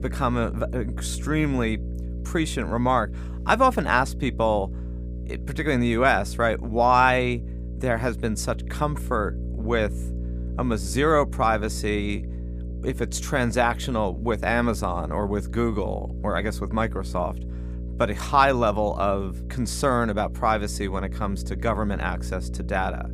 become an extremely prescient remark. I've often asked people, particularly in the U.S., right, why there has been such comfort with almost zero privacy if it's transactional with Amazon or with Google or I guess with Microsoft. But a high level of concern about privacy when it comes to government access to data.